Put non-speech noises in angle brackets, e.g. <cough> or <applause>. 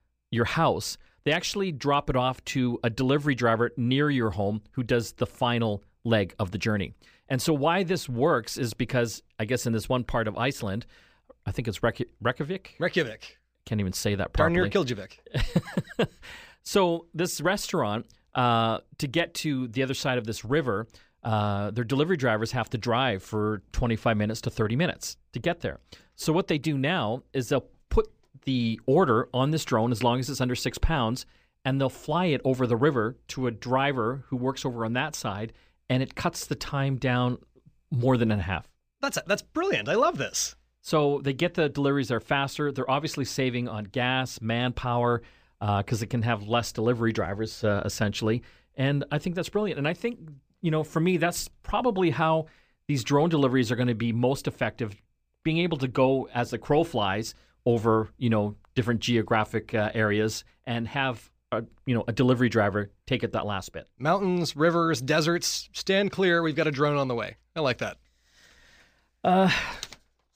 your house. They actually drop it off to a delivery driver near your home who does the final leg of the journey. And so, why this works is because I guess in this one part of Iceland, I think it's Reykjavik? Reykjavik. Can't even say that properly. Near <laughs> so, this restaurant, uh, to get to the other side of this river, uh, their delivery drivers have to drive for 25 minutes to 30 minutes to get there. So what they do now is they'll put the order on this drone as long as it's under six pounds, and they'll fly it over the river to a driver who works over on that side, and it cuts the time down more than and a half. That's that's brilliant. I love this. So they get the deliveries there faster. They're obviously saving on gas, manpower, because uh, it can have less delivery drivers uh, essentially. And I think that's brilliant. And I think. You know, for me, that's probably how these drone deliveries are going to be most effective. Being able to go as the crow flies over, you know, different geographic uh, areas and have, a, you know, a delivery driver take it that last bit. Mountains, rivers, deserts, stand clear. We've got a drone on the way. I like that. Uh,.